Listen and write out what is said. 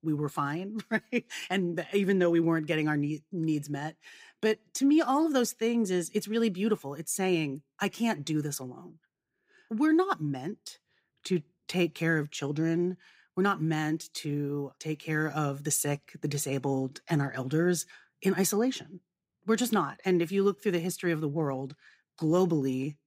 we were fine, right? and even though we weren't getting our need- needs met. But to me, all of those things is, it's really beautiful. It's saying, I can't do this alone we're not meant to take care of children we're not meant to take care of the sick the disabled and our elders in isolation we're just not and if you look through the history of the world globally